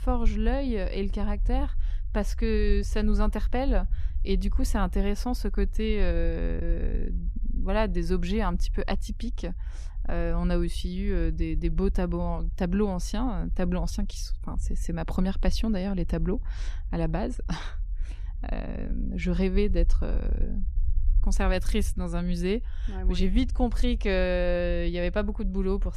forge l'œil et le caractère. Parce que ça nous interpelle, et du coup c'est intéressant ce côté euh, voilà des objets un petit peu atypiques. Euh, on a aussi eu des, des beaux tableaux, tableaux anciens. Tableaux anciens qui enfin, sont. C'est, c'est ma première passion d'ailleurs, les tableaux, à la base. euh, je rêvais d'être. Euh conservatrice dans un musée. Ouais, ouais. Où j'ai vite compris que il euh, y avait pas beaucoup de boulot pour